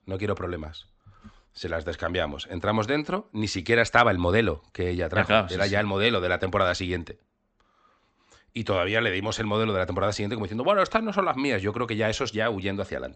no quiero problemas. Se las descambiamos. Entramos dentro, ni siquiera estaba el modelo que ella trajo. Ah, claro, que sí, era sí. ya el modelo de la temporada siguiente. Y todavía le dimos el modelo de la temporada siguiente como diciendo, bueno, estas no son las mías, yo creo que ya eso ya huyendo hacia